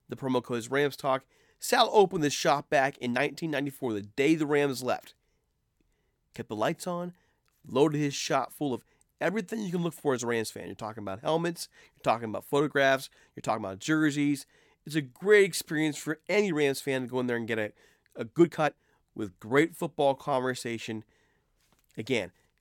the promo code is Rams Talk. Sal opened this shop back in 1994, the day the Rams left. Kept the lights on, loaded his shop full of everything you can look for as a Rams fan. You're talking about helmets, you're talking about photographs, you're talking about jerseys. It's a great experience for any Rams fan to go in there and get a, a good cut with great football conversation. Again,